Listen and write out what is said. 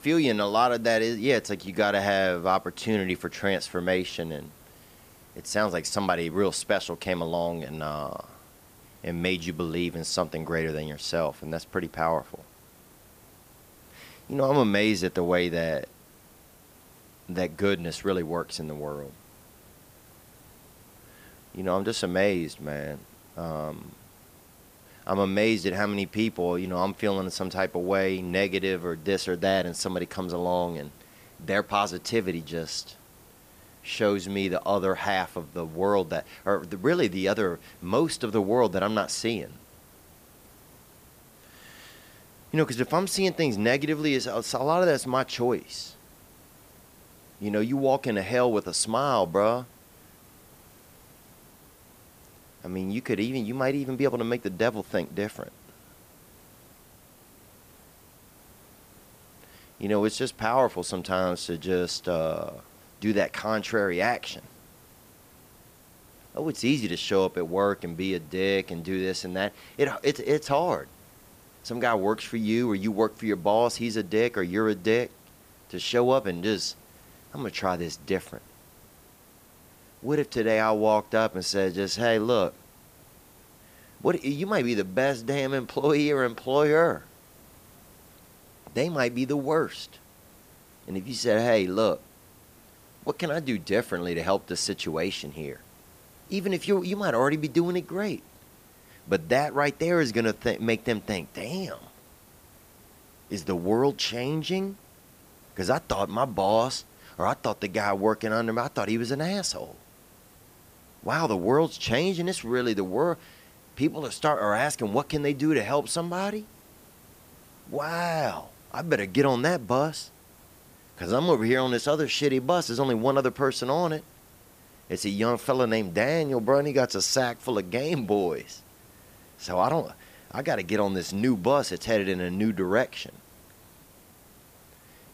feel you and a lot of that is yeah, it's like you got to have opportunity for transformation and it sounds like somebody real special came along and uh and made you believe in something greater than yourself and that's pretty powerful. You know, I'm amazed at the way that that goodness really works in the world. You know, I'm just amazed, man. Um, I'm amazed at how many people, you know, I'm feeling in some type of way, negative or this or that, and somebody comes along and their positivity just shows me the other half of the world that, or really the other, most of the world that I'm not seeing. You know, because if I'm seeing things negatively, it's, it's, a lot of that's my choice. You know, you walk into hell with a smile, bruh. I mean, you could even you might even be able to make the devil think different. You know, it's just powerful sometimes to just uh, do that contrary action. Oh, it's easy to show up at work and be a dick and do this and that. It it's it's hard. Some guy works for you or you work for your boss, he's a dick, or you're a dick, to show up and just I'm going to try this different. What if today I walked up and said just, "Hey, look. What you might be the best damn employee or employer. They might be the worst. And if you said, "Hey, look. What can I do differently to help the situation here? Even if you you might already be doing it great. But that right there is going to th- make them think, "Damn. Is the world changing? Cuz I thought my boss or I thought the guy working under me I thought he was an asshole. Wow, the world's changing. It's really the world. People are start, are asking what can they do to help somebody? Wow. I better get on that bus cuz I'm over here on this other shitty bus. There's only one other person on it. It's a young fella named Daniel, bro. And he got a sack full of Game Boys. So I don't I got to get on this new bus. It's headed in a new direction